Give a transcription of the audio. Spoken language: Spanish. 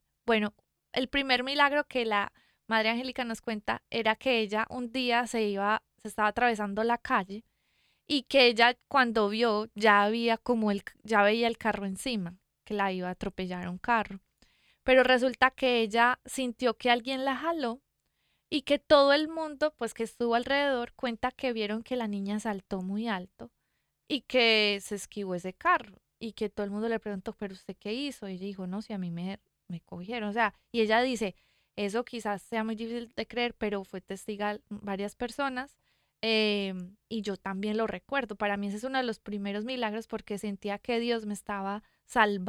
bueno, el primer milagro que la madre Angélica nos cuenta era que ella un día se iba, se estaba atravesando la calle y que ella cuando vio, ya, había como el, ya veía el carro encima, que la iba a atropellar un carro. Pero resulta que ella sintió que alguien la jaló y que todo el mundo, pues que estuvo alrededor, cuenta que vieron que la niña saltó muy alto y que se esquivó ese carro. Y que todo el mundo le preguntó, ¿pero usted qué hizo? Y dijo, no, si a mí me, me cogieron. O sea, y ella dice, eso quizás sea muy difícil de creer, pero fue testigo varias personas. Eh, y yo también lo recuerdo. Para mí ese es uno de los primeros milagros porque sentía que Dios me estaba